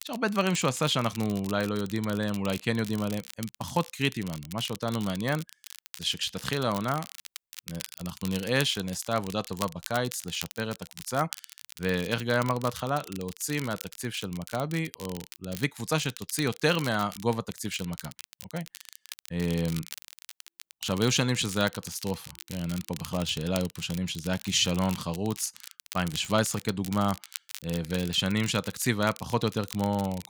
הרבה דברים שהוא עשה שאנחנו אולי לא יודעים עליהם, אולי כן יודעים עליהם, הם פחות קריטיים לנו. מה שאותנו מעניין זה שכשתתחיל העונה, אנחנו נראה שנעשתה עבודה טובה בקיץ לשפר את הקבוצה, ואיך גיא אמר בהתחלה? להוציא מהתקציב של מכבי, או להביא קבוצה שתוציא יותר מהגובה תקציב של מכבי, אוקיי? עכשיו, היו שנים שזה היה קטסטרופה, כן? אין פה בכלל שאלה, היו פה שנים שזה היה כישלון חרוץ, 2017 כדוגמה. ולשנים שהתקציב היה פחות או יותר כמו,